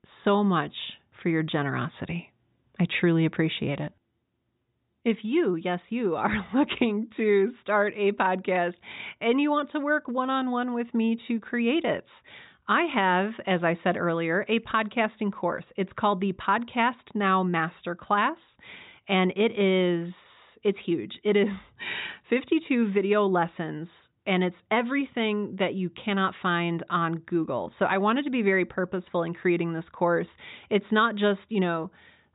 so much for your generosity. I truly appreciate it. If you, yes, you are looking to start a podcast and you want to work one on one with me to create it, I have, as I said earlier, a podcasting course. It's called the Podcast Now Masterclass. And it is, it's huge. It is 52 video lessons, and it's everything that you cannot find on Google. So I wanted to be very purposeful in creating this course. It's not just, you know,